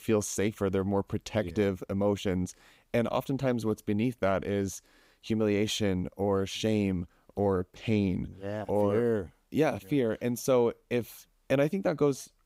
feel safer, they're more protective yeah. emotions, and oftentimes what's beneath that is. Humiliation or shame or pain, yeah, or fear. yeah, fear. fear. And so, if and I think that goes